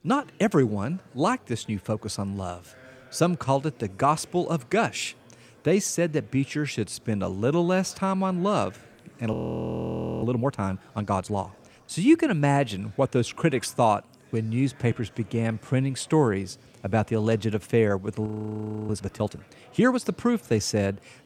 Not everyone liked this new focus on love. Some called it the gospel of gush. They said that Beecher should spend a little less time on love and a little more time on God's law. So you can imagine what those critics thought when newspapers began printing stories about the alleged affair with Elizabeth Tilton. Here was the proof, they said,